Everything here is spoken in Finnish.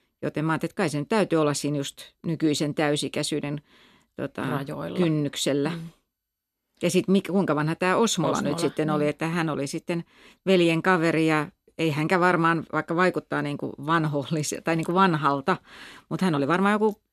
Joten mä ajattelin, kai sen täytyy olla siinä just nykyisen täysikäisyyden tota, ja kynnyksellä. Mm-hmm. Ja sitten kuinka vanha tämä Osmola, Osmola. nyt sitten mm-hmm. oli, että hän oli sitten veljen kaveri ja ei hänkä varmaan vaikka vaikuttaa niinku tai niin vanhalta, mutta hän oli varmaan joku